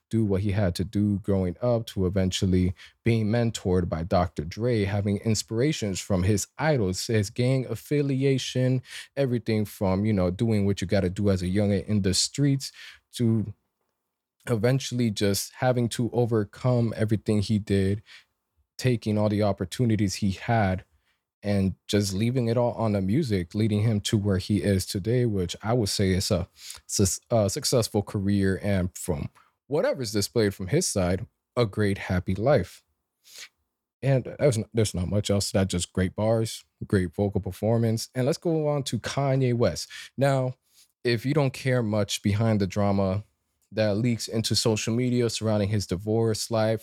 do what he had to do growing up to eventually being mentored by Dr. Dre, having inspirations from his idols, his gang affiliation, everything from, you know, doing what you got to do as a young in the streets to. Eventually, just having to overcome everything he did, taking all the opportunities he had, and just leaving it all on the music, leading him to where he is today, which I would say is a, is a successful career. And from whatever's displayed from his side, a great, happy life. And not, there's not much else to that just great bars, great vocal performance. And let's go on to Kanye West. Now, if you don't care much behind the drama, that leaks into social media surrounding his divorce